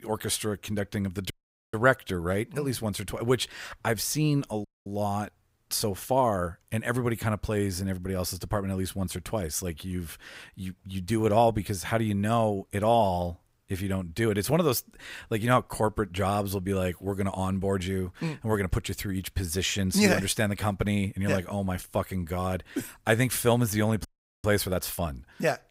orchestra conducting of the director right mm-hmm. at least once or twice which i've seen a lot so far and everybody kind of plays in everybody else's department at least once or twice like you've you you do it all because how do you know it all if you don't do it it's one of those like you know how corporate jobs will be like we're gonna onboard you mm. and we're gonna put you through each position so yeah. you understand the company and you're yeah. like oh my fucking god i think film is the only place where that's fun yeah